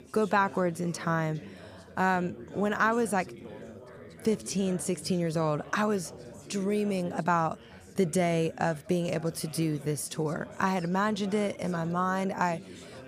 go backwards in time. Um, when I was like 15, 16 years old, I was. Dreaming about the day of being able to do this tour. I had imagined it in my mind. I